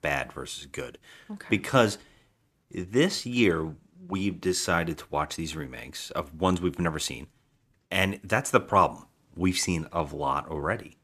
bad versus good okay. because this year we've decided to watch these remakes of ones we've never seen and that's the problem we've seen a lot already